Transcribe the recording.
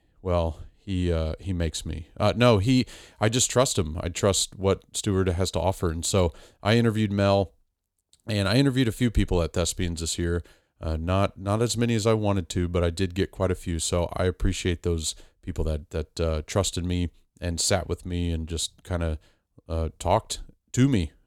well, he uh, he makes me. Uh, no, he I just trust him. I trust what Stuart has to offer and so I interviewed Mel and I interviewed a few people at Thespians this year. Uh, not, not as many as I wanted to, but I did get quite a few. So I appreciate those people that, that uh, trusted me and sat with me and just kind of uh, talked to me